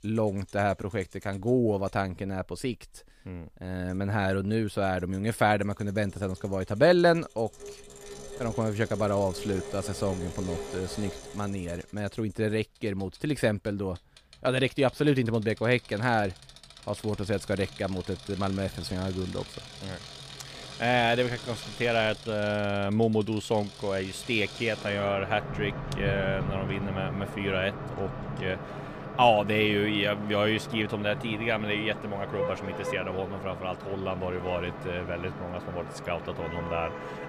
långt det här projektet kan gå och vad tanken är på sikt. Mm. Eh, men här och nu så är de ungefär där man kunde vänta sig att de ska vara i tabellen och ja, de kommer försöka bara avsluta säsongen på något eh, snyggt maner. Men jag tror inte det räcker mot till exempel då. Ja, det räcker ju absolut inte mot BK Häcken här. Har svårt att säga att det ska räcka mot ett Malmö FF som jag har guld också. Mm. Eh, det vi kan konstatera är att eh, Momodou Sonko är ju stekhet. Han gör hattrick eh, när de vinner med, med 4-1 och Ja, vi har ju skrivit om det här tidigare, men det är ju jättemånga klubbar som är intresserade av honom. Framförallt Holland har det ju varit väldigt många som har varit scoutat honom där.